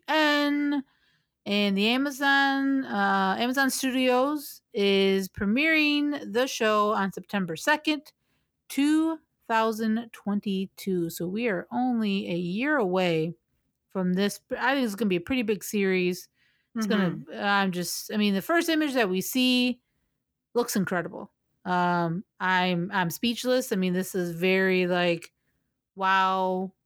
and the Amazon uh, Amazon Studios is premiering the show on September second, two thousand twenty-two. So we are only a year away from this. I think it's going to be a pretty big series. It's mm-hmm. going to. I'm just. I mean, the first image that we see looks incredible. Um, I'm, I'm speechless. I mean, this is very like, wow,